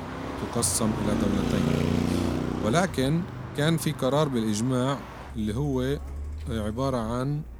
تقسم الى دولتين ولكن كان في قرار بالاجماع اللي هو عباره عن